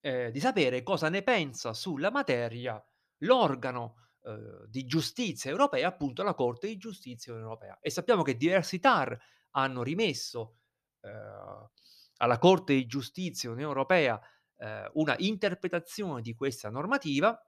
di sapere cosa ne pensa sulla materia l'organo eh, di giustizia europea appunto la corte di giustizia Unione europea e sappiamo che diversi tar hanno rimesso eh, alla corte di giustizia Unione europea una interpretazione di questa normativa